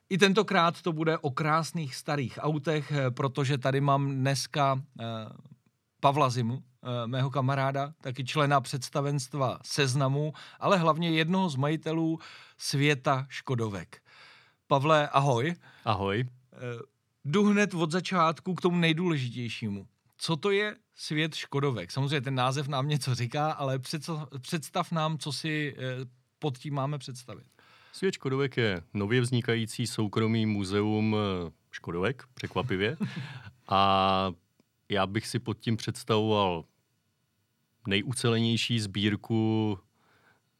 I tentokrát to bude o krásných starých autech, protože tady mám dneska. Uh, Pavla Zimu, mého kamaráda, taky člena představenstva Seznamu, ale hlavně jednoho z majitelů světa Škodovek. Pavle, ahoj. Ahoj. Jdu hned od začátku k tomu nejdůležitějšímu. Co to je svět Škodovek? Samozřejmě ten název nám něco říká, ale představ nám, co si pod tím máme představit. Svět Škodovek je nově vznikající soukromý muzeum Škodovek, překvapivě. A já bych si pod tím představoval nejucelenější sbírku